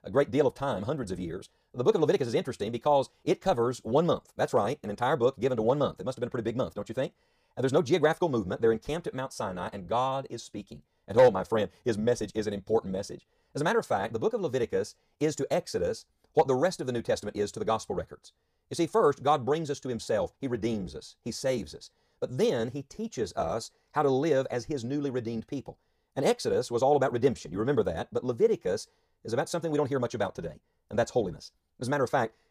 a great deal of time, hundreds of years, the book of Leviticus is interesting because it covers one month. That's right, an entire book given to one month. It must have been a pretty big month, don't you think? And there's no geographical movement. They're encamped at Mount Sinai, and God is speaking. And oh, my friend, His message is an important message. As a matter of fact, the book of Leviticus is to Exodus what the rest of the New Testament is to the gospel records. You see, first, God brings us to Himself. He redeems us. He saves us. But then He teaches us how to live as His newly redeemed people. And Exodus was all about redemption. You remember that. But Leviticus is about something we don't hear much about today, and that's holiness. As a matter of fact,